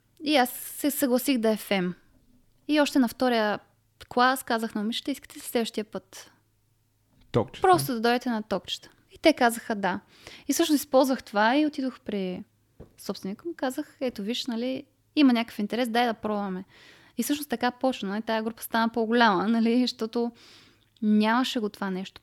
и аз се съгласих да е фем. И още на втория клас казах на момичета, да искате се следващия път. Talk-чета. Просто да дойдете на топчета. И те казаха да. И всъщност използвах това и отидох при собственика му, казах, ето виж, нали, има някакъв интерес, дай да пробваме. И всъщност така почна, тая група стана по-голяма, нали, защото нямаше го това нещо,